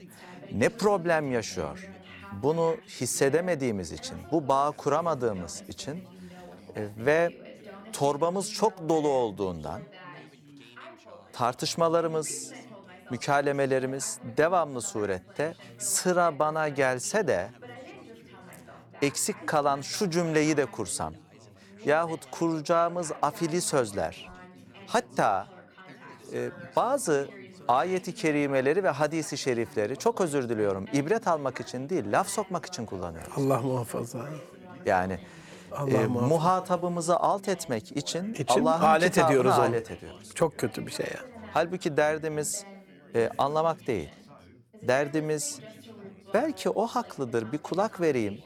ne problem yaşıyor. Bunu hissedemediğimiz için, bu bağ kuramadığımız için. Ve torbamız çok dolu olduğundan tartışmalarımız, mükallemelerimiz devamlı surette sıra bana gelse de eksik kalan şu cümleyi de kursam, yahut kuracağımız afili sözler, hatta e, bazı ayeti kerimeleri ve hadisi şerifleri çok özür diliyorum ibret almak için değil laf sokmak için kullanıyoruz. Allah muhafaza. Yani. E, muhatabımızı alt etmek için, için Allah'ın kitabını alet, ediyoruz, alet ediyoruz. Çok kötü bir şey ya. Yani. Halbuki derdimiz e, anlamak değil. Derdimiz belki o haklıdır bir kulak vereyim